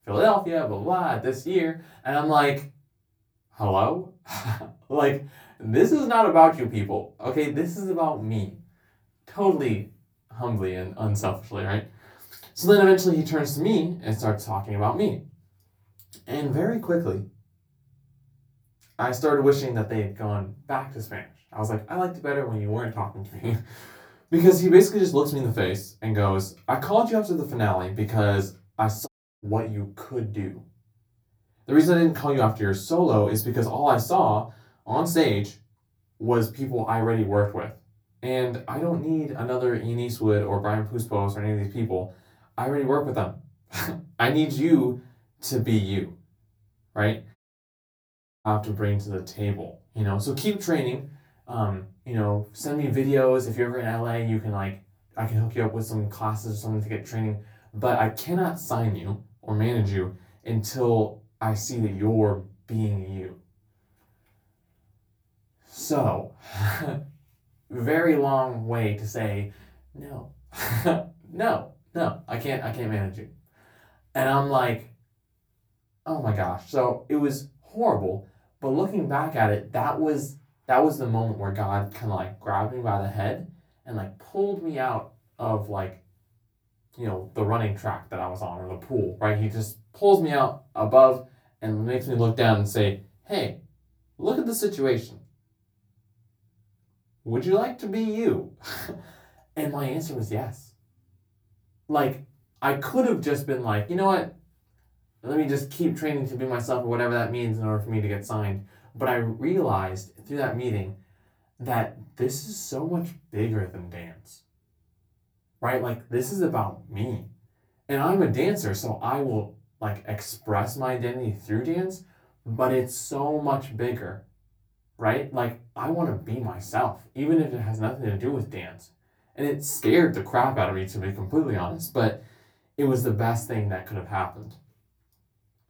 Philadelphia, blah, blah, blah this year. And I'm like, hello? like, this is not about you people, okay? This is about me. Totally humbly and unselfishly, right? So then eventually he turns to me and starts talking about me. And very quickly, I started wishing that they had gone back to Spanish. I was like, I liked it better when you weren't talking to me. because he basically just looks me in the face and goes, I called you after the finale because I saw what you could do. The reason I didn't call you after your solo is because all I saw on stage was people I already worked with. And I don't need another Ian Eastwood or Brian Puspos or any of these people. I already work with them. I need you to be you, right? have to bring to the table you know so keep training um, you know send me videos if you're ever in la you can like i can hook you up with some classes or something to get training but i cannot sign you or manage you until i see that you're being you so very long way to say no no no i can't i can't manage you and i'm like Oh my gosh. So it was horrible, but looking back at it, that was that was the moment where God kind of like grabbed me by the head and like pulled me out of like you know, the running track that I was on or the pool, right? He just pulls me out above and makes me look down and say, "Hey, look at the situation. Would you like to be you?" and my answer was yes. Like I could have just been like, "You know what?" let me just keep training to be myself or whatever that means in order for me to get signed but i realized through that meeting that this is so much bigger than dance right like this is about me and i am a dancer so i will like express my identity through dance but it's so much bigger right like i want to be myself even if it has nothing to do with dance and it scared the crap out of me to be completely honest but it was the best thing that could have happened